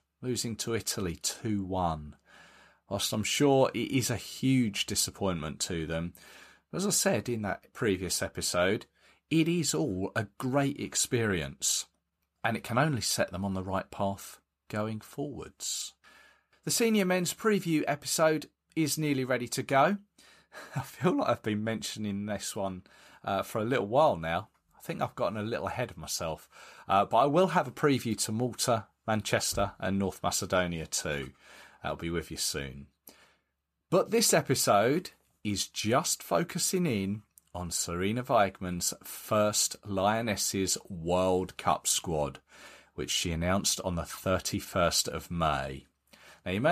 losing to Italy 2-1. Whilst I'm sure it is a huge disappointment to them, as I said in that previous episode, it is all a great experience and it can only set them on the right path going forwards. The senior men's preview episode is nearly ready to go. I feel like I've been mentioning this one uh, for a little while now. I think I've gotten a little ahead of myself, uh, but I will have a preview to Malta, Manchester, and North Macedonia too. I'll be with you soon. But this episode is just focusing in on Serena Weigman's first Lionesses World Cup squad, which she announced on the 31st of May. Now, you may